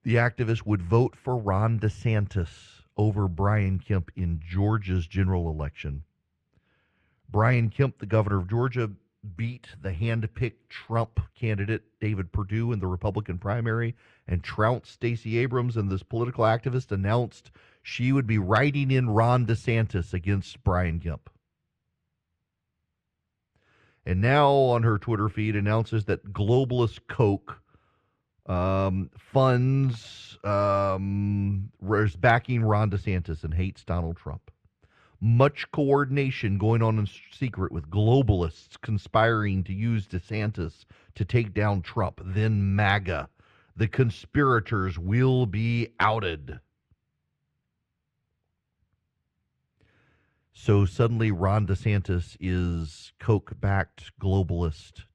the activist would vote for Ron DeSantis over Brian Kemp in Georgia's general election. Brian Kemp, the governor of Georgia, beat the hand picked Trump candidate, David Perdue, in the Republican primary, and trounced Stacey Abrams and this political activist announced she would be writing in Ron DeSantis against Brian Kemp. And now on her Twitter feed announces that globalist Coke um, funds um is backing Ron DeSantis and hates Donald Trump much coordination going on in secret with globalists conspiring to use DeSantis to take down Trump then Maga the conspirators will be outed so suddenly Ron DeSantis is coke backed globalist